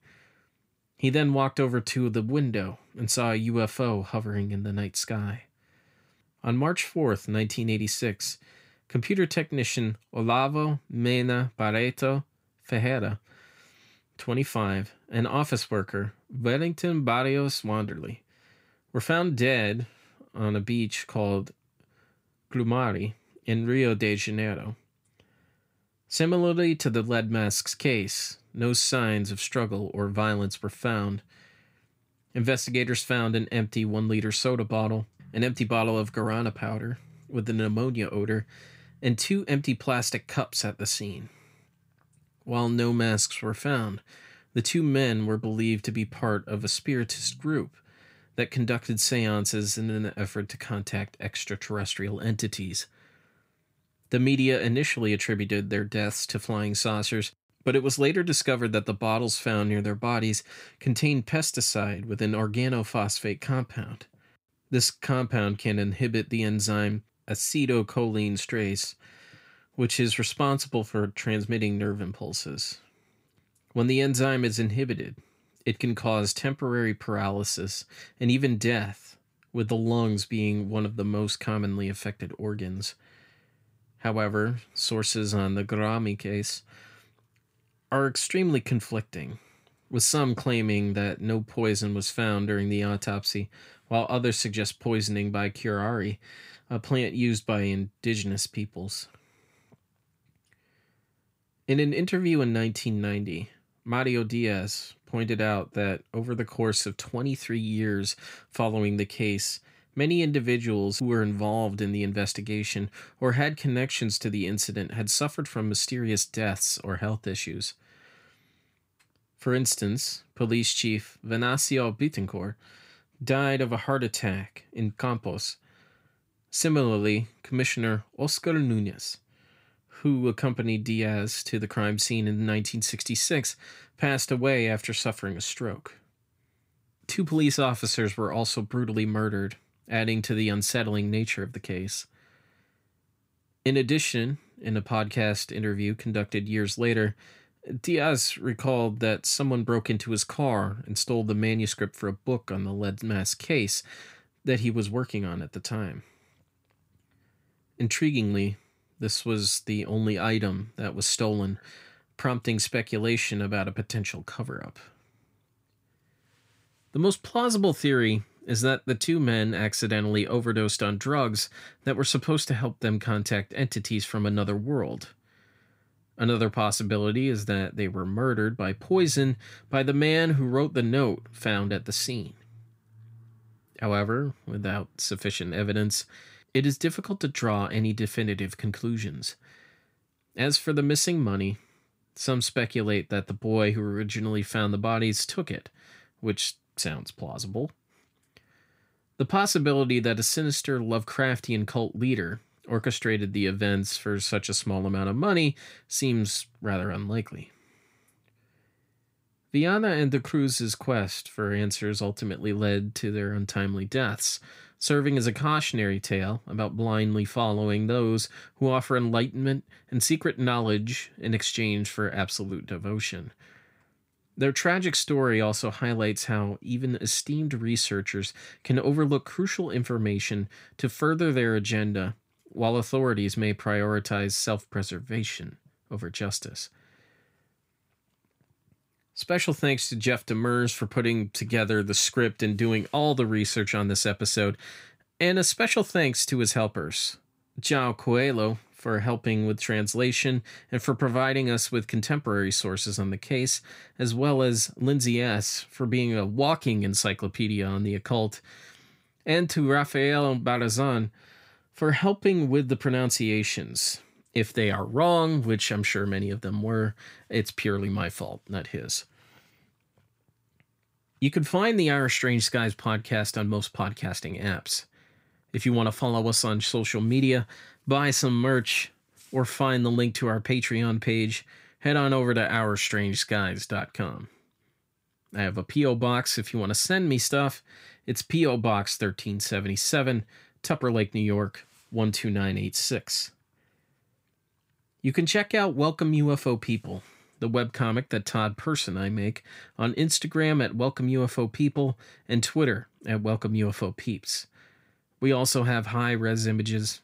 He then walked over to the window and saw a UFO hovering in the night sky. On March 4, 1986, computer technician Olavo Mena Barreto Ferreira, 25, and office worker Wellington Barrios Wanderley were found dead on a beach called Glumari in Rio de Janeiro. Similarly to the lead masks case, no signs of struggle or violence were found. Investigators found an empty 1-liter soda bottle, an empty bottle of guarana powder with an ammonia odor, and two empty plastic cups at the scene. While no masks were found, the two men were believed to be part of a spiritist group that conducted séances in an effort to contact extraterrestrial entities the media initially attributed their deaths to flying saucers but it was later discovered that the bottles found near their bodies contained pesticide with an organophosphate compound this compound can inhibit the enzyme acetylcholine strace which is responsible for transmitting nerve impulses when the enzyme is inhibited it can cause temporary paralysis and even death with the lungs being one of the most commonly affected organs However, sources on the Grami case are extremely conflicting, with some claiming that no poison was found during the autopsy, while others suggest poisoning by curare, a plant used by indigenous peoples. In an interview in 1990, Mario Diaz pointed out that over the course of 23 years following the case, many individuals who were involved in the investigation or had connections to the incident had suffered from mysterious deaths or health issues. for instance, police chief venacio bitencourt died of a heart attack in campos. similarly, commissioner oscar nunez, who accompanied diaz to the crime scene in 1966, passed away after suffering a stroke. two police officers were also brutally murdered. Adding to the unsettling nature of the case. In addition, in a podcast interview conducted years later, Diaz recalled that someone broke into his car and stole the manuscript for a book on the lead mask case that he was working on at the time. Intriguingly, this was the only item that was stolen, prompting speculation about a potential cover up. The most plausible theory. Is that the two men accidentally overdosed on drugs that were supposed to help them contact entities from another world? Another possibility is that they were murdered by poison by the man who wrote the note found at the scene. However, without sufficient evidence, it is difficult to draw any definitive conclusions. As for the missing money, some speculate that the boy who originally found the bodies took it, which sounds plausible. The possibility that a sinister Lovecraftian cult leader orchestrated the events for such a small amount of money seems rather unlikely. Viana and the Cruz's quest for answers ultimately led to their untimely deaths, serving as a cautionary tale about blindly following those who offer enlightenment and secret knowledge in exchange for absolute devotion. Their tragic story also highlights how even esteemed researchers can overlook crucial information to further their agenda, while authorities may prioritize self preservation over justice. Special thanks to Jeff Demers for putting together the script and doing all the research on this episode, and a special thanks to his helpers, Joe Coelho. For helping with translation and for providing us with contemporary sources on the case, as well as Lindsay S., for being a walking encyclopedia on the occult, and to Rafael Barazan, for helping with the pronunciations. If they are wrong, which I'm sure many of them were, it's purely my fault, not his. You can find the Irish Strange Skies podcast on most podcasting apps. If you want to follow us on social media, buy some merch or find the link to our Patreon page, head on over to ourstrangeskies.com. I have a PO box if you want to send me stuff. It's PO box 1377 Tupper Lake, New York 12986. You can check out Welcome UFO People, the webcomic that Todd Person and I make on Instagram at Welcome UFO People and Twitter at Welcome UFO peeps. We also have high res images